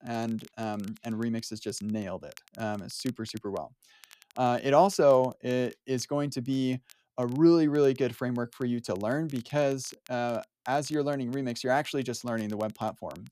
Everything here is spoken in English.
and um, and Remix has just nailed it, um, super, super well. Uh, it also it is going to be a really, really good framework for you to learn because uh, as you're learning Remix, you're actually just learning the web platform,